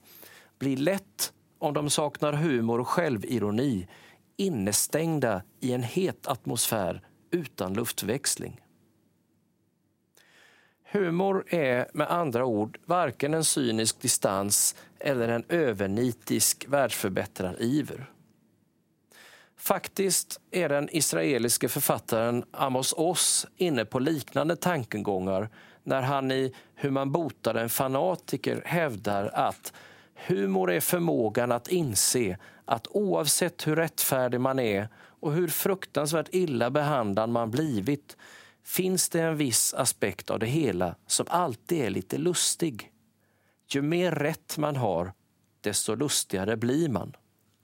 blir lätt, om de saknar humor och självironi innestängda i en het atmosfär utan luftväxling. Humor är med andra ord varken en cynisk distans eller en övernitisk iver- Faktiskt är den israeliske författaren Amos Oz inne på liknande tankegångar när han i Hur man botar en fanatiker hävdar att humor är förmågan att inse att oavsett hur rättfärdig man är och hur fruktansvärt illa behandlad man blivit finns det en viss aspekt av det hela som alltid är lite lustig. Ju mer rätt man har, desto lustigare blir man.